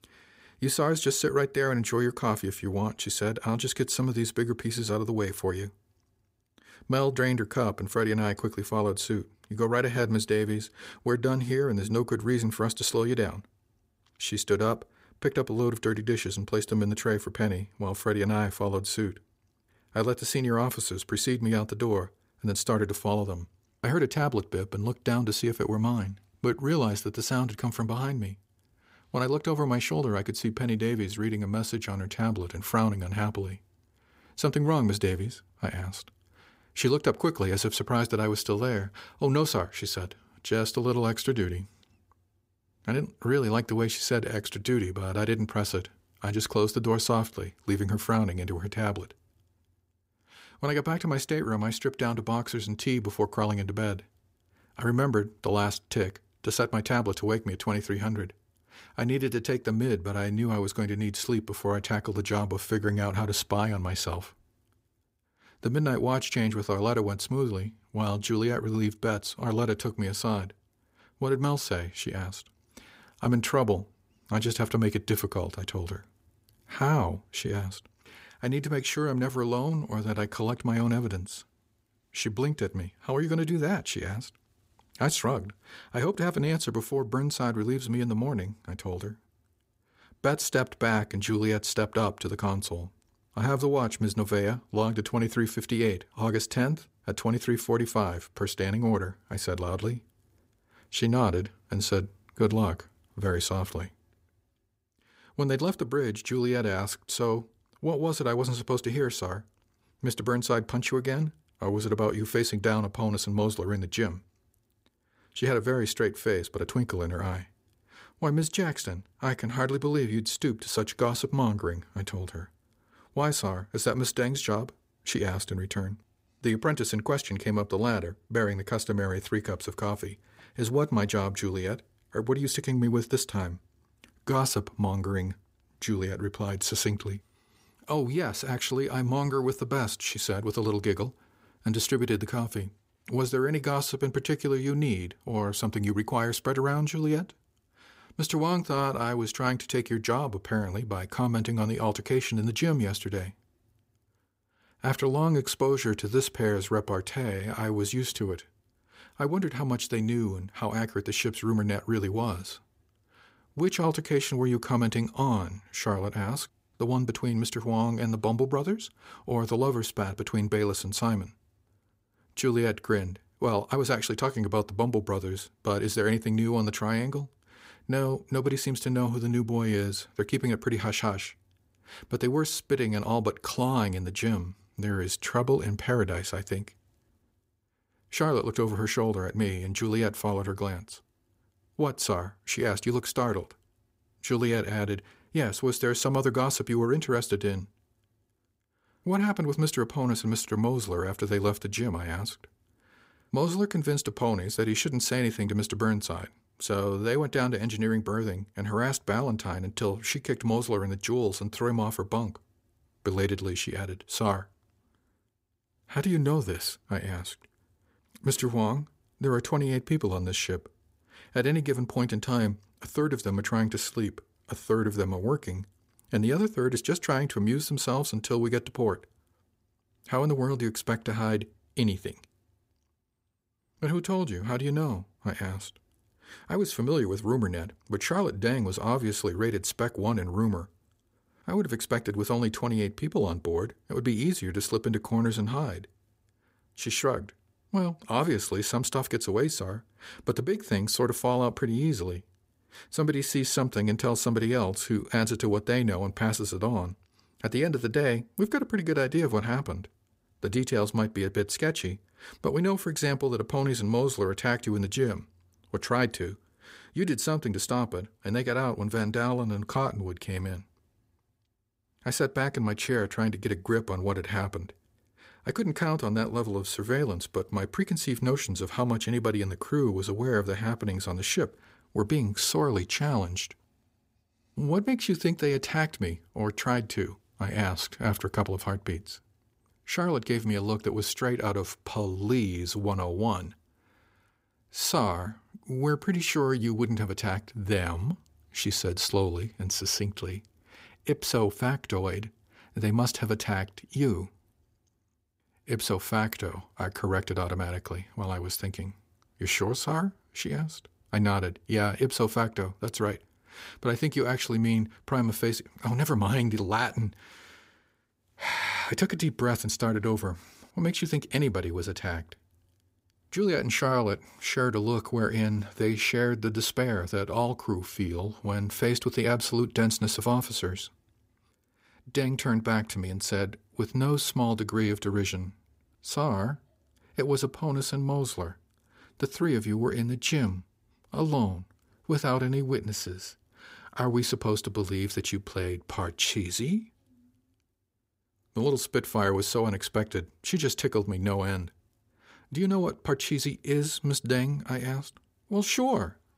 You sars just sit right there and enjoy your coffee if you want. She said, "I'll just get some of these bigger pieces out of the way for you." Mel drained her cup, and Freddie and I quickly followed suit. You go right ahead, Miss Davies. We're done here, and there's no good reason for us to slow you down. She stood up, picked up a load of dirty dishes, and placed them in the tray for Penny, while Freddie and I followed suit i let the senior officers precede me out the door and then started to follow them. i heard a tablet bip and looked down to see if it were mine, but realized that the sound had come from behind me. when i looked over my shoulder i could see penny davies reading a message on her tablet and frowning unhappily. "something wrong, miss davies?" i asked. she looked up quickly, as if surprised that i was still there. "oh, no, sir," she said. "just a little extra duty." i didn't really like the way she said "extra duty," but i didn't press it. i just closed the door softly, leaving her frowning into her tablet when i got back to my stateroom i stripped down to boxers and tea before crawling into bed. i remembered the last tick to set my tablet to wake me at 2300. i needed to take the mid, but i knew i was going to need sleep before i tackled the job of figuring out how to spy on myself. the midnight watch change with arletta went smoothly. while juliet relieved bets, arletta took me aside. "what did mel say?" she asked. "i'm in trouble." "i just have to make it difficult," i told her. "how?" she asked. I need to make sure I'm never alone or that I collect my own evidence. She blinked at me. How are you going to do that? she asked. I shrugged. I hope to have an answer before Burnside relieves me in the morning, I told her. Bette stepped back and Juliet stepped up to the console. I have the watch, Miss Novea, logged at 2358, August 10th at 2345 per standing order, I said loudly. She nodded and said, "Good luck," very softly. When they'd left the bridge, Juliet asked, "So, what was it I wasn't supposed to hear, sir? Mr. Burnside punch you again? Or was it about you facing down a and Mosler in the gym? She had a very straight face, but a twinkle in her eye. Why, Miss Jackson, I can hardly believe you'd stoop to such gossip-mongering, I told her. Why, sir, is that Miss Deng's job? she asked in return. The apprentice in question came up the ladder, bearing the customary three cups of coffee. Is what my job, Juliet? Or what are you sticking me with this time? Gossip-mongering, Juliet replied succinctly. Oh, yes, actually, I monger with the best, she said, with a little giggle, and distributed the coffee. Was there any gossip in particular you need, or something you require spread around, Juliet? Mr. Wong thought I was trying to take your job, apparently, by commenting on the altercation in the gym yesterday. After long exposure to this pair's repartee, I was used to it. I wondered how much they knew and how accurate the ship's rumor net really was. Which altercation were you commenting on, Charlotte asked the one between mr. huang and the bumble brothers, or the lover spat between bayliss and simon?" juliet grinned. "well, i was actually talking about the bumble brothers, but is there anything new on the triangle?" "no, nobody seems to know who the new boy is. they're keeping it pretty hush hush. but they were spitting and all but clawing in the gym. there is trouble in paradise, i think." charlotte looked over her shoulder at me, and juliet followed her glance. "what, sir?" she asked. "you look startled." Juliet added, Yes, was there some other gossip you were interested in? What happened with Mr. O'Ponnes and Mr. Mosler after they left the gym? I asked. Mosler convinced O'Ponnes that he shouldn't say anything to Mr. Burnside, so they went down to Engineering Berthing and harassed Ballantine until she kicked Mosler in the jewels and threw him off her bunk. Belatedly, she added, Sar. How do you know this? I asked. Mr. Wong, there are twenty eight people on this ship at any given point in time, a third of them are trying to sleep, a third of them are working, and the other third is just trying to amuse themselves until we get to port. how in the world do you expect to hide anything?" "but who told you? how do you know?" i asked. i was familiar with rumornet, but charlotte dang was obviously rated spec one in rumor. i would have expected with only twenty eight people on board, it would be easier to slip into corners and hide. she shrugged. Well, obviously some stuff gets away, sir, but the big things sort of fall out pretty easily. Somebody sees something and tells somebody else who adds it to what they know and passes it on. At the end of the day, we've got a pretty good idea of what happened. The details might be a bit sketchy, but we know for example that a ponies and mosler attacked you in the gym, or tried to. You did something to stop it, and they got out when Van Dalen and Cottonwood came in. I sat back in my chair trying to get a grip on what had happened. I couldn't count on that level of surveillance, but my preconceived notions of how much anybody in the crew was aware of the happenings on the ship were being sorely challenged. What makes you think they attacked me, or tried to? I asked after a couple of heartbeats. Charlotte gave me a look that was straight out of Police 101. Sar, we're pretty sure you wouldn't have attacked them, she said slowly and succinctly. Ipso factoid, they must have attacked you. Ipso facto, I corrected automatically, while I was thinking. You're sure, sir? she asked. I nodded. Yeah, ipso facto, that's right. But I think you actually mean prima facie... Oh, never mind, the Latin. I took a deep breath and started over. What makes you think anybody was attacked? Juliet and Charlotte shared a look wherein they shared the despair that all crew feel when faced with the absolute denseness of officers. Deng turned back to me and said with no small degree of derision. "sar, it was eponis and mosler. the three of you were in the gym. alone. without any witnesses. are we supposed to believe that you played parcheesi?" the little spitfire was so unexpected. she just tickled me no end. "do you know what parcheesi is, miss deng?" i asked. "well, sure."